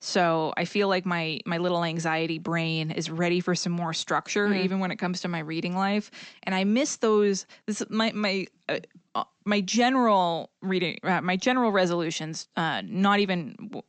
so i feel like my my little anxiety brain is ready for some more structure mm. even when it comes to my reading life and i miss those this my my uh, uh, my general reading uh, my general resolutions uh, not even w-